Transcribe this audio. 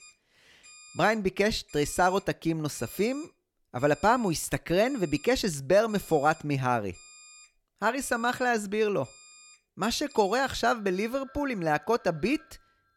בריין ביקש תריסר עותקים נוספים, אבל הפעם הוא הסתקרן וביקש הסבר מפורט מהארי. הארי שמח להסביר לו, מה שקורה עכשיו בליברפול עם להקות הביט,